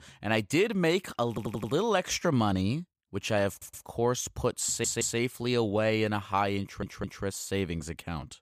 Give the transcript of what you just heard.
and I did make a little extra money, which I, of course, put safely away in a high interest savings account